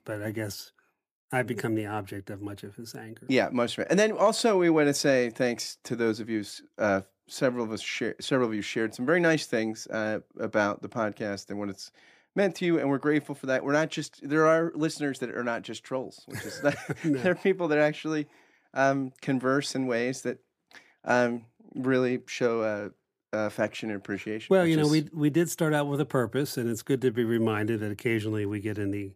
but I guess I've become the object of much of his anger. Yeah, most of it. And then also, we want to say thanks to those of you. Uh, Several of us share. Several of you shared some very nice things uh, about the podcast and what it's meant to you, and we're grateful for that. We're not just there are listeners that are not just trolls. no. There are people that actually um, converse in ways that um, really show uh, affection and appreciation. Well, you is, know, we we did start out with a purpose, and it's good to be reminded that occasionally we get in the